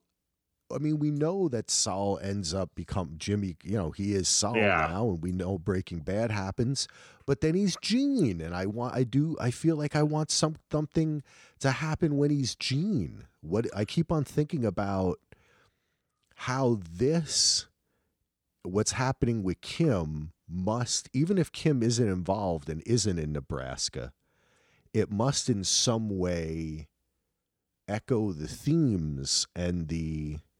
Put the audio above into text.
I mean, we know that Saul ends up becoming Jimmy. You know, he is Saul now, and we know Breaking Bad happens, but then he's Gene. And I want, I do, I feel like I want something to happen when he's Gene. What I keep on thinking about how this, what's happening with Kim, must, even if Kim isn't involved and isn't in Nebraska, it must in some way echo the themes and the